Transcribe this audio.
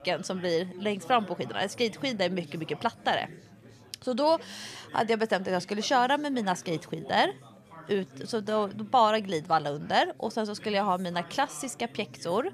som blir längst fram på skidorna. skidskider är mycket mycket plattare. Så då hade jag bestämt att jag skulle köra med mina skateskidor ut, Så då, då bara glidvalla under. Och sen så skulle jag ha mina klassiska pjäxor